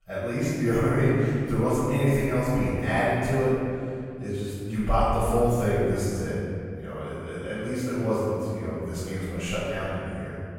At least you know what I mean. There wasn't anything else being added to it. It's just you bought the full thing. This is it. You know, it, it, at least it wasn't. You know, this game is going to shut down in a year.